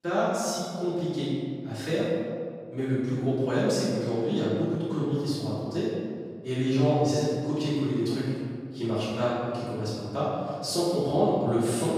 pas si compliqué à faire, mais le plus gros problème c'est qu'aujourd'hui il y a beaucoup de conneries qui sont racontées et les gens ils essaient de copier-coller des trucs qui marchent pas ou qui correspondent pas sans comprendre le fond